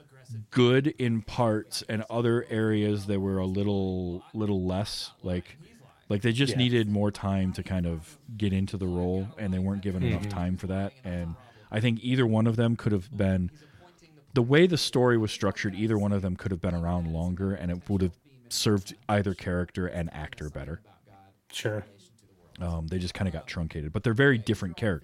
good in parts and other areas they were a little little less like like they just yeah. needed more time to kind of get into the role and they weren't given mm-hmm. enough time for that and i think either one of them could have been the way the story was structured either one of them could have been around longer and it would have served either character and actor better sure um, they just kind of got truncated but they're very different